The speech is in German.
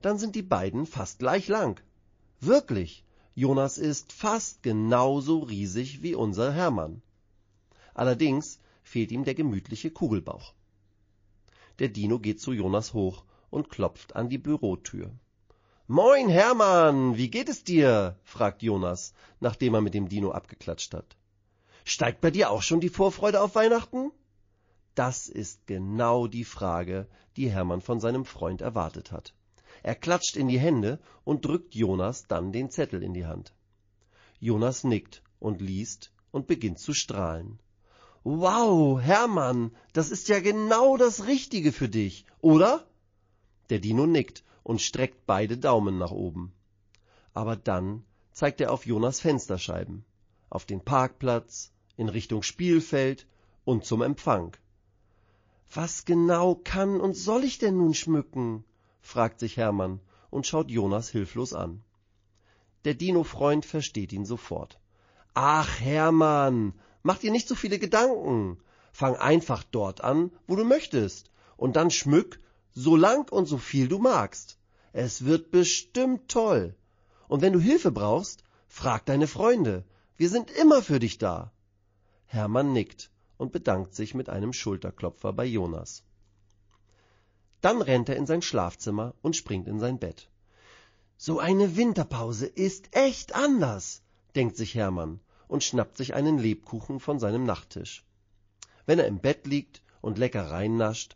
dann sind die beiden fast gleich lang. Wirklich, Jonas ist fast genauso riesig wie unser Hermann. Allerdings fehlt ihm der gemütliche Kugelbauch. Der Dino geht zu Jonas hoch und klopft an die Bürotür. "Moin Hermann, wie geht es dir?", fragt Jonas, nachdem er mit dem Dino abgeklatscht hat. "Steigt bei dir auch schon die Vorfreude auf Weihnachten?" Das ist genau die Frage, die Hermann von seinem Freund erwartet hat. Er klatscht in die Hände und drückt Jonas dann den Zettel in die Hand. Jonas nickt und liest und beginnt zu strahlen. Wow, Hermann, das ist ja genau das Richtige für dich, oder? Der Dino nickt und streckt beide Daumen nach oben. Aber dann zeigt er auf Jonas Fensterscheiben, auf den Parkplatz, in Richtung Spielfeld und zum Empfang. Was genau kann und soll ich denn nun schmücken? Fragt sich Hermann und schaut Jonas hilflos an. Der Dino-Freund versteht ihn sofort. Ach, Hermann, mach dir nicht so viele Gedanken. Fang einfach dort an, wo du möchtest, und dann schmück so lang und so viel du magst. Es wird bestimmt toll. Und wenn du Hilfe brauchst, frag deine Freunde. Wir sind immer für dich da. Hermann nickt und bedankt sich mit einem Schulterklopfer bei Jonas dann rennt er in sein schlafzimmer und springt in sein bett so eine winterpause ist echt anders denkt sich hermann und schnappt sich einen lebkuchen von seinem nachttisch wenn er im bett liegt und leckereien nascht